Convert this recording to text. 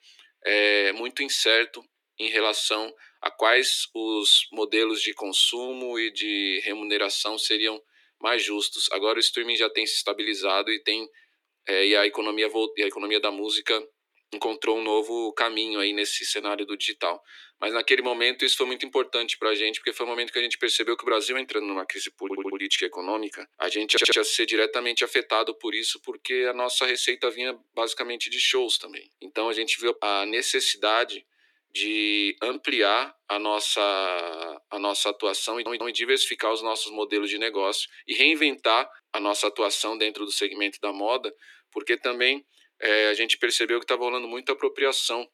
é, muito incerto em relação a quais os modelos de consumo e de remuneração seriam mais justos. Agora o streaming já tem se estabilizado e tem é, e a, economia, a economia da música. Encontrou um novo caminho aí nesse cenário do digital. Mas, naquele momento, isso foi muito importante para a gente, porque foi o um momento que a gente percebeu que o Brasil entrando numa crise política e econômica, a gente ia ser diretamente afetado por isso, porque a nossa receita vinha basicamente de shows também. Então, a gente viu a necessidade de ampliar a nossa, a nossa atuação e diversificar os nossos modelos de negócio e reinventar a nossa atuação dentro do segmento da moda, porque também. É, a gente percebeu que estava rolando muita apropriação